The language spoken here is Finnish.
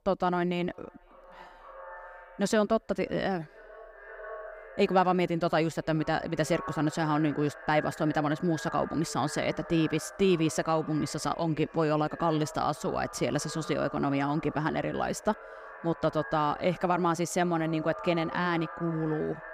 tota noin, niin, no se on totta, t- äh. ei kun mä vaan mietin tota just, että mitä, mitä sanoi, sehän on niinku just päinvastoin, mitä monessa muussa kaupungissa on se, että tiivis, tiiviissä kaupungissa saa onkin, voi olla aika kallista asua, että siellä se sosioekonomia onkin vähän erilaista, mutta tota, ehkä varmaan siis semmoinen, niinku, että kenen ääni kuuluu,